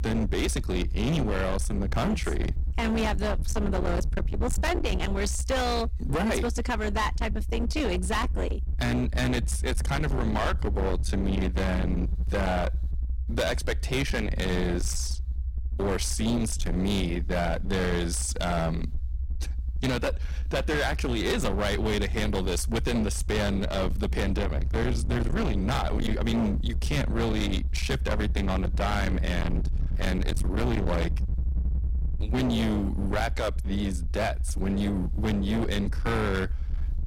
than basically anywhere else in the country. Yes. And we have the some of the lowest per pupil spending and we're still right. and it's supposed to cover that type of thing too. Exactly. And and it's it's kind of remarkable to me then that the expectation is or seems to me that there is um you know that that there actually is a right way to handle this within the span of the pandemic there's there's really not you, i mean you can't really shift everything on a dime and and it's really like when you rack up these debts when you when you incur